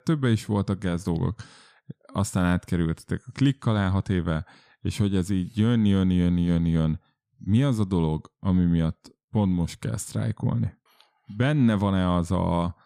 2012-ben is voltak gáz dolgok, aztán átkerültetek a klikk alá 6 éve, és hogy ez így jön, jön, jön, jön, jön. Mi az a dolog, ami miatt pont most kell sztrájkolni. Benne van-e az a